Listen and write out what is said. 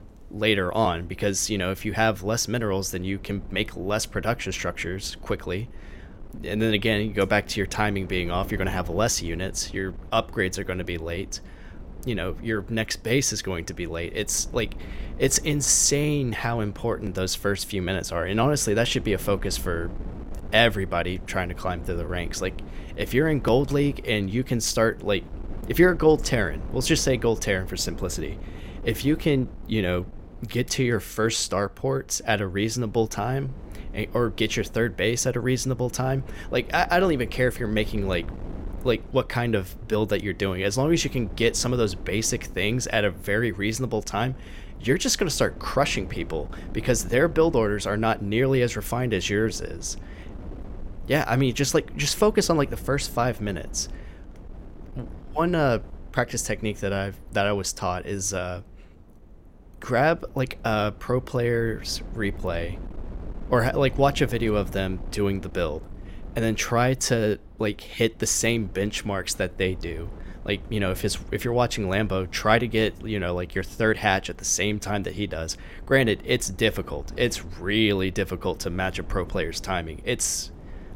later on because, you know, if you have less minerals, then you can make less production structures quickly. And then again, you go back to your timing being off, you're gonna have less units, your upgrades are gonna be late, you know, your next base is going to be late. It's like it's insane how important those first few minutes are. And honestly, that should be a focus for everybody trying to climb through the ranks. Like if you're in gold league and you can start like if you're a gold Terran, let's we'll just say gold Terran for simplicity, if you can, you know, get to your first star ports at a reasonable time or get your third base at a reasonable time like I, I don't even care if you're making like like what kind of build that you're doing as long as you can get some of those basic things at a very reasonable time you're just going to start crushing people because their build orders are not nearly as refined as yours is yeah i mean just like just focus on like the first five minutes one uh practice technique that i've that i was taught is uh grab like a pro player's replay or like watch a video of them doing the build and then try to like hit the same benchmarks that they do like you know if his, if you're watching Lambo try to get you know like your third hatch at the same time that he does granted it's difficult it's really difficult to match a pro player's timing it's